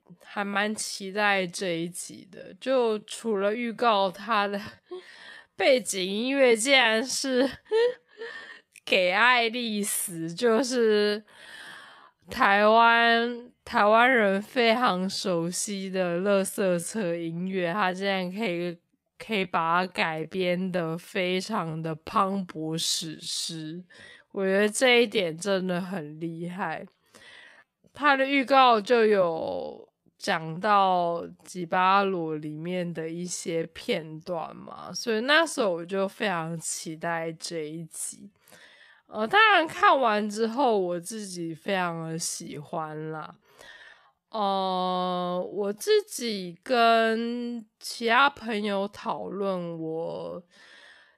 还蛮期待这一集的。就除了预告它的背景音乐，竟然是 给爱丽丝，就是台湾台湾人非常熟悉的垃圾车音乐，它竟然可以可以把它改编的非常的磅礴史诗。我觉得这一点真的很厉害。它的预告就有讲到吉巴罗里面的一些片段嘛，所以那时候我就非常期待这一集。呃，当然看完之后，我自己非常的喜欢了。呃，我自己跟其他朋友讨论，我